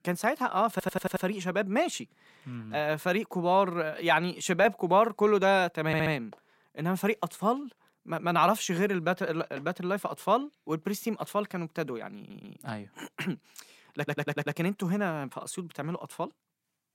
كان ساعتها اه فريق شباب ماشي مم. فريق كبار يعني شباب كبار كله ده تمام، انما فريق اطفال ما نعرفش غير الباتر لايف اطفال والبرستيم اطفال كانوا ابتدوا يعني أيوه. لكن انتوا هنا في اسيوط بتعملوا اطفال؟